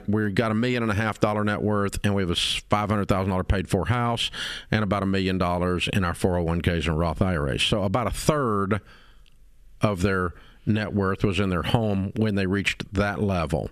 we got a million and a half dollar net worth, and we have a five hundred thousand dollar paid for house, and about a million dollars in our four hundred one k's and Roth IRAs. So about a third of their Net worth was in their home when they reached that level.